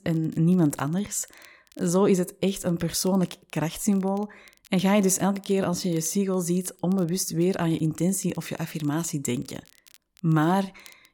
en niemand anders. Zo is het echt een persoonlijk krachtsymbool. En ga je dus elke keer als je je Siegel ziet onbewust weer aan je intentie of je affirmatie denken. Maar